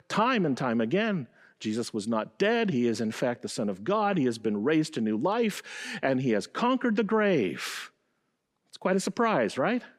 time and time again. Jesus was not dead. He is, in fact, the Son of God. He has been raised to new life and he has conquered the grave. It's quite a surprise, right?